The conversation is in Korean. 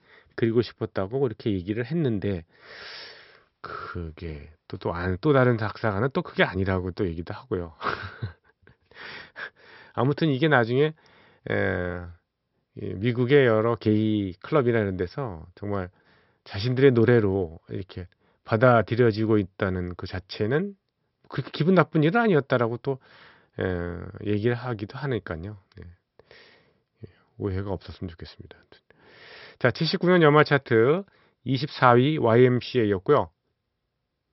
그리고 싶었다고 이렇게 얘기를 했는데 그게 또또또 또또 다른 작사가는 또 그게 아니라고 또 얘기도 하고요. 아무튼 이게 나중에 에 미국의 여러 게이 클럽이라는데서 정말 자신들의 노래로 이렇게 받아들여지고 있다는 그 자체는 그렇게 기분 나쁜 일은 아니었다라고 또에 얘기를 하기도 하니까요. 네. 오해가 없었으면 좋겠습니다. 자 (79년) 연말 차트 (24위) y m c a 였고요